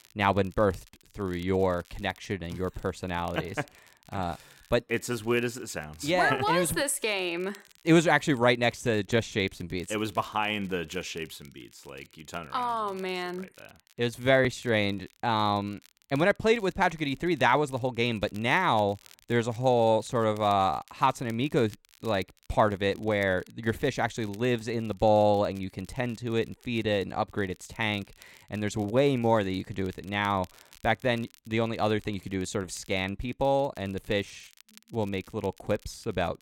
now been birthed through your connection and your personalities. uh, but it's as weird as it sounds. Yeah, Where was, it was this game. It was actually right next to Just Shapes and Beats. It was behind the Just Shapes and Beats. Like, you turn around. Oh, and man. It was, right it was very strange. Um, and when I played it with Patrick at E3, that was the whole game. But now there's a whole sort of uh, Hatsune Miko like part of it where your fish actually lives in the bowl and you can tend to it and feed it and upgrade its tank. And there's way more that you could do with it now. Back then, the only other thing you could do is sort of scan people and the fish. Will make little quips about